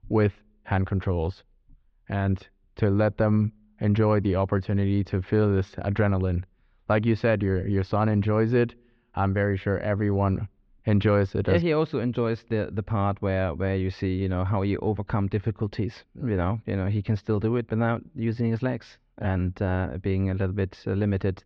with hand controls and to let them enjoy the opportunity to feel this adrenaline like you said your your son enjoys it i'm very sure everyone Enjoys it. Yeah, he also enjoys the the part where where you see you know how he overcome difficulties. You know you know he can still do it without using his legs and uh, being a little bit uh, limited.